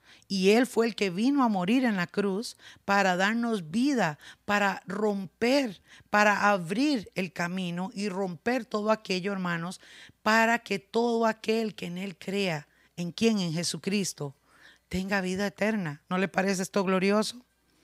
Y Él fue el que vino a morir en la cruz para darnos vida, para romper, para abrir el camino y romper todo aquello, hermanos, para que todo aquel que en Él crea, en quien, en Jesucristo, tenga vida eterna. ¿No le parece esto glorioso?